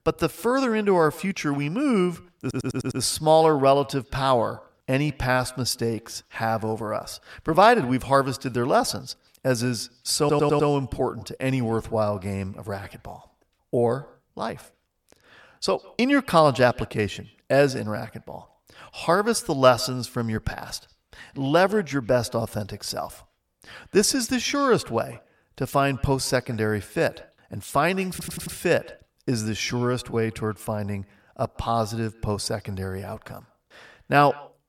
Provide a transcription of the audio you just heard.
but the further into our future we move, the smaller relative power any past mistakes have over us, provided we've harvested their lessons, as is so important to any worthwhile game of racquetball or life. So, in your college application, as in racquetball, harvest the lessons from your past. Leverage your best authentic self. This is the surest way to find post secondary fit. And finding fit is the surest way toward finding a positive post secondary outcome. Now,